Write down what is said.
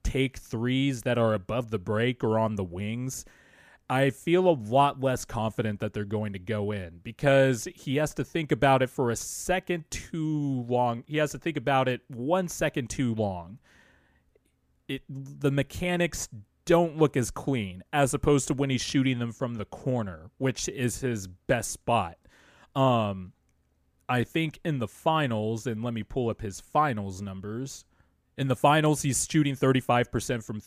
take threes that are above the break or on the wings, I feel a lot less confident that they're going to go in because he has to think about it for a second too long. He has to think about it one second too long. It the mechanics don't look as clean as opposed to when he's shooting them from the corner which is his best spot um i think in the finals and let me pull up his finals numbers in the finals he's shooting 35 percent from